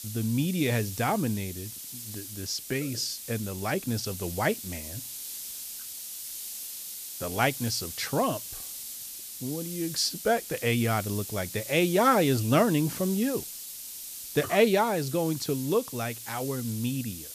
the media has dominated the, the space and the likeness of the white man, the likeness of Trump. What do you expect the AI to look like? The AI is learning from you. The AI is going to look like our media.